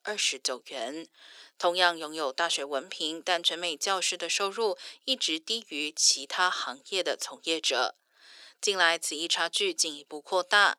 二十九元。同样拥有大学文凭，但全美教师的收入一直低于其他行业的从业者。近来，此一差距进一步扩大